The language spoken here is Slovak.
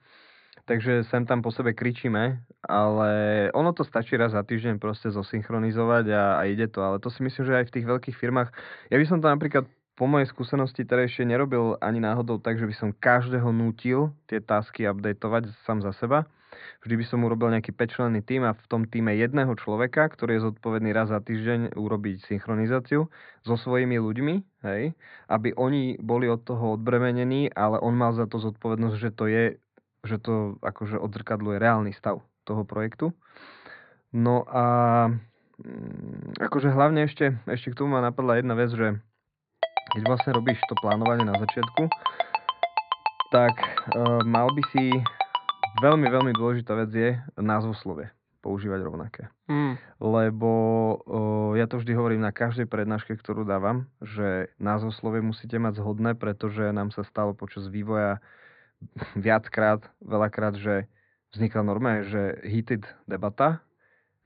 takže sem tam po sebe kričíme, ale ono to stačí raz za týždeň proste zosynchronizovať a, a, ide to, ale to si myslím, že aj v tých veľkých firmách, ja by som to napríklad po mojej skúsenosti teda ešte nerobil ani náhodou tak, že by som každého nutil tie tasky updateovať sám za seba. Vždy by som urobil nejaký pečlený tým a v tom týme jedného človeka, ktorý je zodpovedný raz za týždeň urobiť synchronizáciu so svojimi ľuďmi, hej, aby oni boli od toho odbremenení, ale on mal za to zodpovednosť, že to je že to akože odzrkadľuje reálny stav toho projektu. No a akože hlavne ešte, ešte k tomu ma napadla jedna vec, že keď vlastne robíš to plánovanie na začiatku, tak e, mal by si veľmi, veľmi dôležitá vec je názvo slove používať rovnaké. Mm. Lebo e, ja to vždy hovorím na každej prednáške, ktorú dávam, že názvo slove musíte mať zhodné, pretože nám sa stalo počas vývoja viackrát, veľakrát, že vznikla norma, že heated debata,